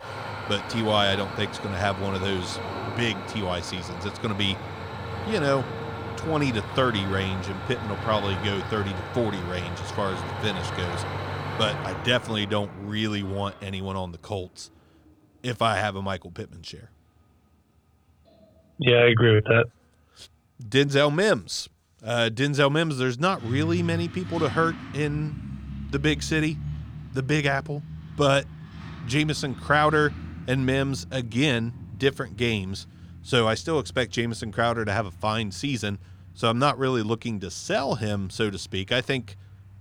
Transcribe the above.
but Ty I don't think is going to have one of those big Ty seasons. It's going to be, you know, twenty to thirty range, and Pittman will probably go thirty to forty range as far as the finish goes. But I definitely don't really want anyone on the Colts if I have a Michael Pittman share. Yeah, I agree with that. Denzel Mims. Uh, Denzel Mims, there's not really many people to hurt in the big city, the big apple, but Jamison Crowder and Mims, again, different games. So I still expect Jamison Crowder to have a fine season. So I'm not really looking to sell him, so to speak. I think